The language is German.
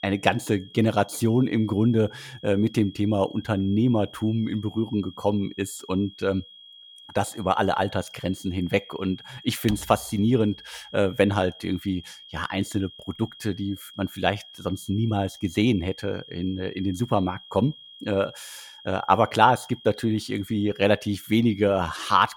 eine ganze Generation im Grunde mit dem Thema Unternehmertum in Berührung gekommen ist und das über alle Altersgrenzen hinweg. Und ich finde es faszinierend, wenn halt irgendwie ja einzelne Produkte, die man vielleicht sonst niemals gesehen hätte, in, in den Supermarkt kommen. Aber klar, es gibt natürlich irgendwie relativ wenige